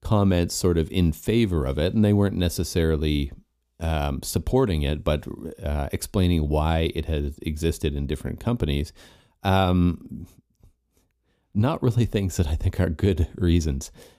Comments sort of in favor of it, and they weren't necessarily um, supporting it, but uh, explaining why it has existed in different companies. Um, not really things that I think are good reasons.